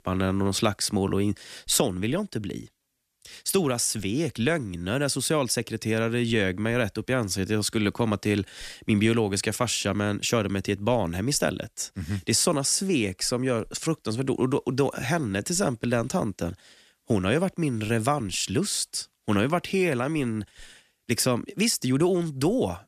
och någon slagsmål. Och in- Sån vill jag inte bli. Stora svek, lögner. Den socialsekreterare ljög mig rätt upp i ansiktet. Jag skulle komma till min biologiska farsa men körde mig till ett barnhem istället. Mm-hmm. Det är sådana svek som gör fruktansvärt och då, och då Henne till exempel, den tanten, hon har ju varit min revanschlust. Hon har ju varit hela min... Liksom, visst, det gjorde ont då